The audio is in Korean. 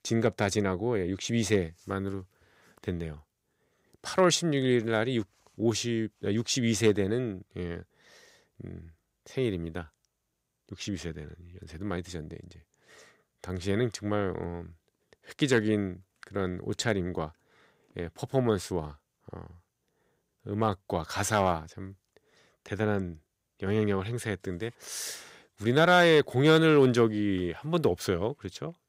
진갑 다 지나고, 예, 62세 만으로 됐네요 8월 16일 날이 62세 되는, 예, 음, 생일입니다. 62세 되는, 연세도 많이 드셨는데, 이제. 당시에는 정말, 어, 획기적인 그런 옷차림과, 예, 퍼포먼스와, 어, 음악과 가사와 참 대단한 영향력을 행사했던데, 우리나라에 공연을 온 적이 한 번도 없어요. 그렇죠?